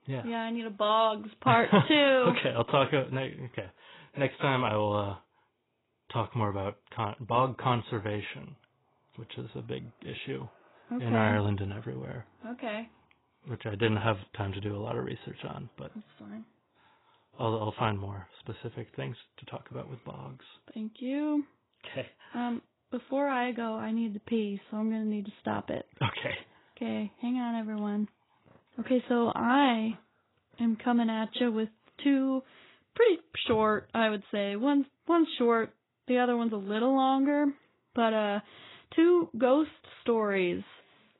Yeah. Yeah, I need a bogs part two. okay, I'll talk okay. Next time I will, uh, talk more about con- bog conservation, which is a big issue okay. in Ireland and everywhere. Okay. Which I didn't have time to do a lot of research on, but. That's fine. I'll, I'll find more specific things to talk about with bogs. Thank you. Okay. Um, before I go, I need to pee, so I am gonna need to stop it. Okay. Okay. Hang on, everyone. Okay, so I am coming at you with two pretty short. I would say one's one's short, the other one's a little longer, but uh, two ghost stories.